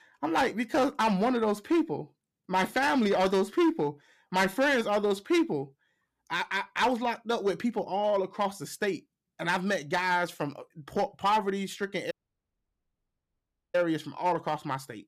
i'm like because i'm one of those people my family are those people my friends are those people i i, I was locked up with people all across the state and i've met guys from po- poverty stricken areas from all across my